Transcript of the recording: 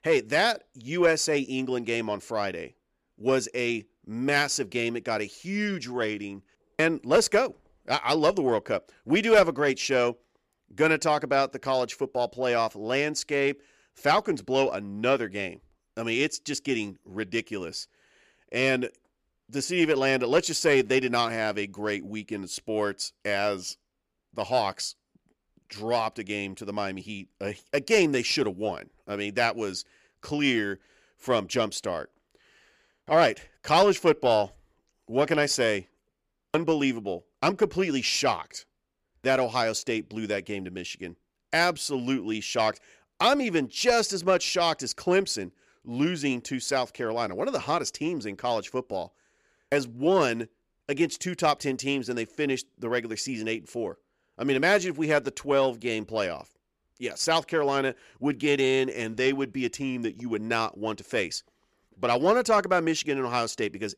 Hey, that USA England game on Friday was a Massive game. It got a huge rating. And let's go. I, I love the World Cup. We do have a great show. Going to talk about the college football playoff landscape. Falcons blow another game. I mean, it's just getting ridiculous. And the city of Atlanta, let's just say they did not have a great weekend of sports as the Hawks dropped a game to the Miami Heat, a, a game they should have won. I mean, that was clear from Jumpstart. All right, college football. What can I say? Unbelievable. I'm completely shocked that Ohio State blew that game to Michigan. Absolutely shocked. I'm even just as much shocked as Clemson losing to South Carolina, one of the hottest teams in college football, has won against two top 10 teams and they finished the regular season eight and four. I mean, imagine if we had the 12 game playoff. Yeah, South Carolina would get in and they would be a team that you would not want to face. But I want to talk about Michigan and Ohio State because